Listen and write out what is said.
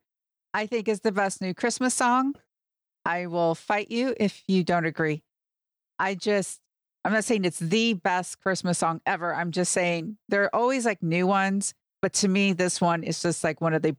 I think is the best new Christmas song. I will fight you if you don't agree. I just, I'm not saying it's the best Christmas song ever. I'm just saying there are always like new ones, but to me, this one is just like one of the